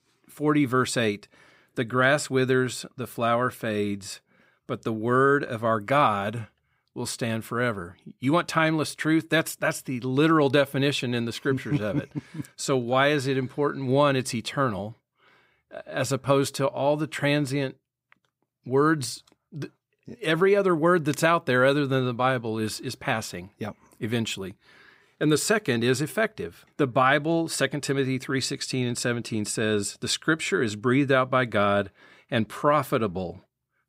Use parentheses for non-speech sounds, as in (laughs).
40 verse 8 the grass withers the flower fades but the word of our god will stand forever you want timeless truth that's that's the literal definition in the scriptures of it (laughs) so why is it important one it's eternal as opposed to all the transient words every other word that's out there other than the bible is is passing yep. eventually and the second is effective the bible second timothy 3:16 and 17 says the scripture is breathed out by god and profitable